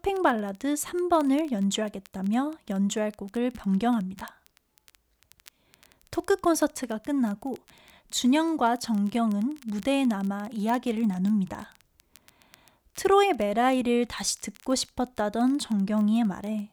발라드 3번을 연주하겠다며 연주할 곡을 변경합니다. 토크 콘서트가 끝나고 준영과 정경은 무대에 남아 이야기를 나눕니다. 트로이 메라이를 다시 듣고 싶었다던 정경이의 말에